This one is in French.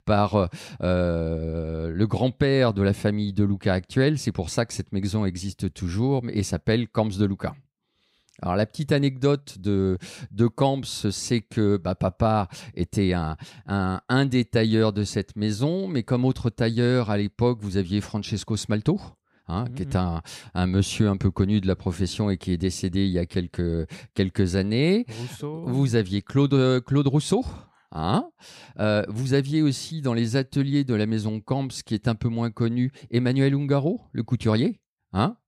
par euh, le grand-père de la famille de Luca actuelle. C'est pour ça que cette maison existe toujours et s'appelle Camps de Luca. Alors, la petite anecdote de, de Camps, c'est que bah, papa était un, un, un des tailleurs de cette maison, mais comme autre tailleur à l'époque, vous aviez Francesco Smalto. Hein, mmh, qui est un, un monsieur un peu connu de la profession et qui est décédé il y a quelques, quelques années. Rousseau. Vous aviez Claude, Claude Rousseau. Hein euh, vous aviez aussi, dans les ateliers de la maison Camps, qui est un peu moins connu, Emmanuel Ungaro, le couturier, hein